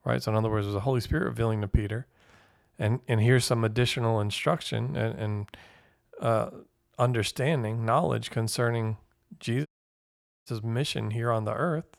right? So in other words, it was the Holy Spirit revealing to Peter, and and here's some additional instruction and. and uh, understanding, knowledge concerning Jesus purpose, his mission here on the earth,